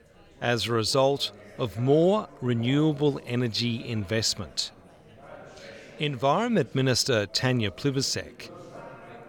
as a result of more renewable energy investment. Environment Minister Tanya Plibersek